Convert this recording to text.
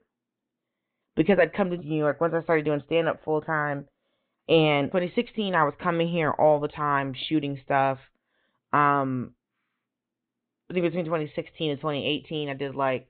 because i'd come to new york once i started doing stand-up full-time and 2016 i was coming here all the time shooting stuff um i think between 2016 and 2018 i did like